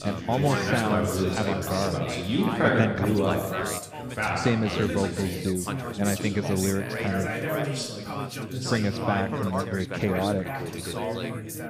and almost sounds avant garde, but then comes back, same as her vocals do, and I think as the lyrics kind of bring us back from that very chaotic